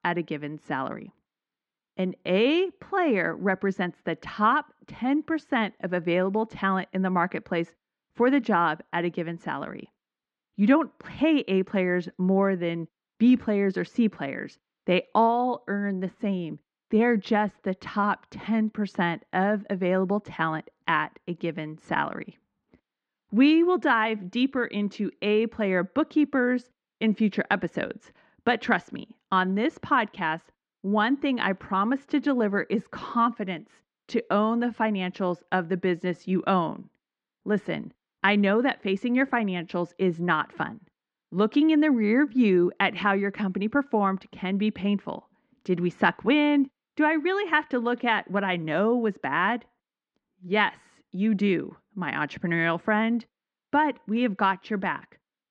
at a given salary. An A player represents the top 10% of available talent in the marketplace for the job at a given salary. You don't pay A players more than B players or C players. They all earn the same. They're just the top 10% of available talent at a given salary. We will dive deeper into A player bookkeepers in future episodes. But trust me, on this podcast, one thing I promise to deliver is confidence to own the financials of the business you own. Listen, I know that facing your financials is not fun. Looking in the rear view at how your company performed can be painful. Did we suck wind? Do I really have to look at what I know was bad? Yes, you do, my entrepreneurial friend. But we have got your back.